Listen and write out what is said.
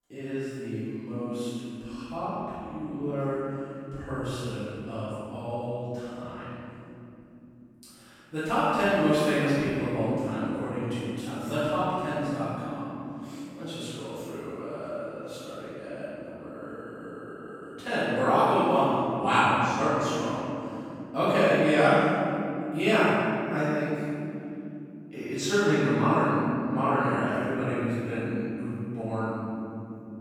is the most popular person of all time the top 10 most famous people of all time according to, to the 10s.com let's just scroll through uh, starting at number 10 barack obama wow starting strong okay yeah yeah i think it's certainly in the modern modern era everybody who's been who's born